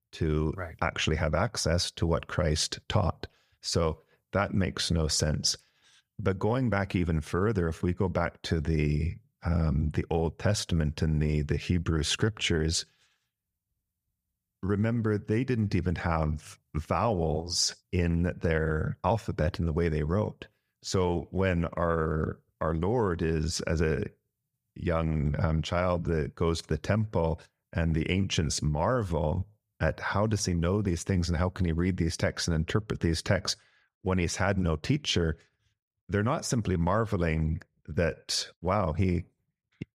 to right. actually have access to what Christ taught so that makes no sense but going back even further if we go back to the um the old testament and the the hebrew scriptures remember they didn't even have vowels in their alphabet in the way they wrote so when our our Lord is as a young um, child that goes to the temple, and the ancients marvel at how does he know these things and how can he read these texts and interpret these texts when he's had no teacher? They're not simply marveling that, wow, he